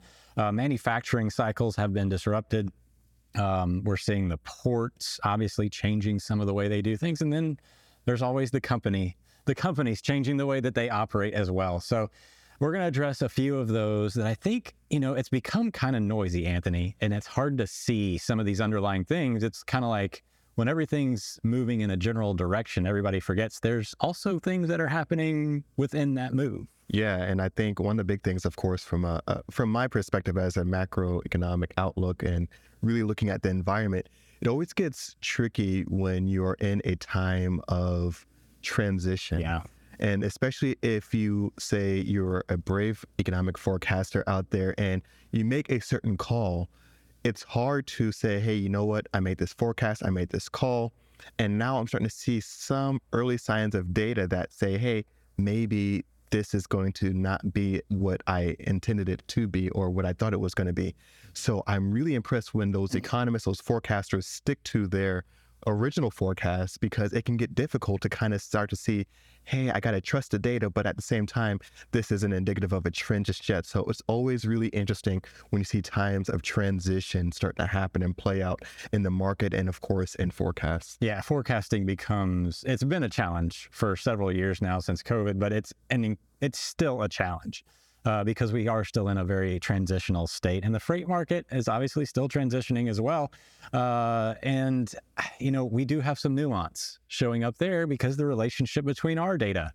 Uh, manufacturing cycles have been disrupted um we're seeing the ports obviously changing some of the way they do things and then there's always the company the companies changing the way that they operate as well so we're going to address a few of those that i think you know it's become kind of noisy anthony and it's hard to see some of these underlying things it's kind of like when everything's moving in a general direction everybody forgets there's also things that are happening within that move yeah and i think one of the big things of course from a, a from my perspective as a macroeconomic outlook and Really looking at the environment, it always gets tricky when you're in a time of transition. Yeah. And especially if you say you're a brave economic forecaster out there and you make a certain call, it's hard to say, hey, you know what? I made this forecast, I made this call. And now I'm starting to see some early signs of data that say, hey, maybe this is going to not be what I intended it to be or what I thought it was going to be so i'm really impressed when those economists those forecasters stick to their original forecasts because it can get difficult to kind of start to see hey i gotta trust the data but at the same time this isn't indicative of a trend just yet so it's always really interesting when you see times of transition start to happen and play out in the market and of course in forecasts yeah forecasting becomes it's been a challenge for several years now since covid but it's an, it's still a challenge Uh, Because we are still in a very transitional state. And the freight market is obviously still transitioning as well. Uh, And, you know, we do have some nuance showing up there because the relationship between our data